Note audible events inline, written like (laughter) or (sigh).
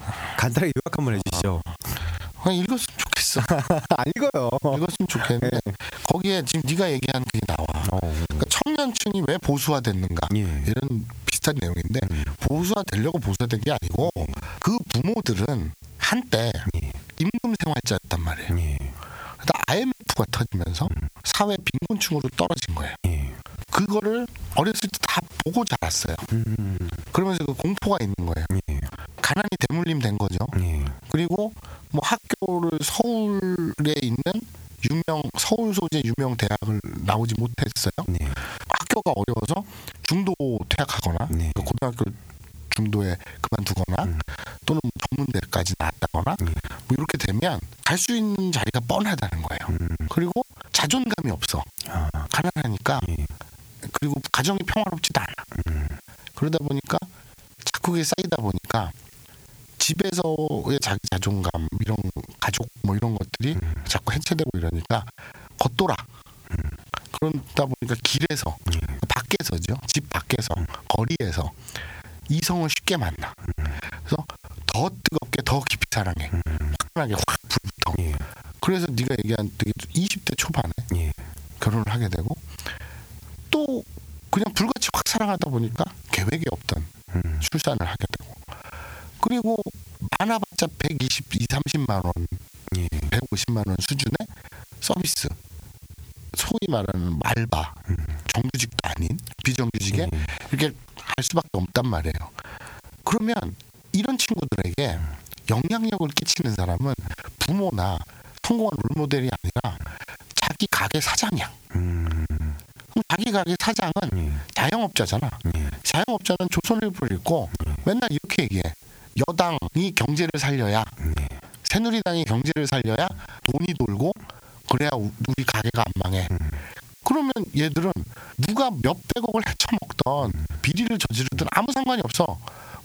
간단히 요약한 번 아. 해주시죠. 그냥 읽었으면 좋겠어. 안 (laughs) 아, 읽어요. 읽었으면 좋겠는데, 에이. 거기에 지금 네가 얘기한 그게 나와. 어, 음. 그러니까 청년층이 왜 보수화됐는가. 예. 이런 비슷한 내용인데, 음. 보수화되려고 보수화된 게 아니고, 예. 그 부모들은 한때 예. 임금 생활자였단 말이에요. 예. 그러니까 IMF가 터지면서 음. 사회 빈곤층으로 떨어진 거예요. 예. 그거를 어렸을 때다 보고 자랐어요. 음. 그러면서 그 공포가 있는 거예요. 예. 가난이 대물림 된 거죠. 예. 그리고, 뭐 학교를 서울에 있는 유명 서울 소재 유명 대학을 나오지 못했어요. 네. 학교가 어려워서 중도 퇴학하거나 네. 고등학교 중도에 그만두거나 음. 또는 뭐 전문대까지 나왔다거나 네. 뭐 이렇게 되면 갈수 있는 자리가 뻔하다는 거예요. 음. 그리고 자존감이 없어 아. 가난하니까 네. 그리고 가정이 평화롭지도 않아 음. 그러다 보니까 자꾸게 쌓이다 보니까. 집에서의 자기 자존감, 이런 가족, 뭐 이런 것들이 음. 자꾸 해체되고 이러니까 겉돌아. 음. 그러다 보니까 길에서, 음. 그 밖에서죠. 집 밖에서, 음. 거리에서 이성을 쉽게 만나. 음. 그래서 더 뜨겁게, 더 깊이 사랑해. 음. 화끈하게 확불 붙어. 예. 그래서 네가 얘기한 되게 20대 초반에 예. 결혼을 하게 되고 또 그냥 불같이 확 사랑하다 보니까 음. 계획이 없던 음. 출산을 하게 되고. 그리고 많아봤자 120, 2 30만원, 예. 150만원 수준의 서비스, 소위 말하는 알바, 음. 정규직도 아닌 비정규직에 예. 이렇게 할 수밖에 없단 말이에요. 그러면 이런 친구들에게 영향력을 끼치는 사람은 부모나 성공한 롤모델이 아니라 자기 가게 사장이야. 음. 그럼 자기 가게 사장은 예. 자영업자잖아. 예. 자영업자는 조선일보를 읽고 예. 맨날 이렇게 얘기해. 여당이 경제를 살려야 네. 새누리당이 경제를 살려야 음. 돈이 돌고 그래야 우리 가게가 안 망해. 음. 그러면 얘들은 누가 몇백억을 헤쳐먹던 음. 비리를 저지르든 아무 상관이 없어.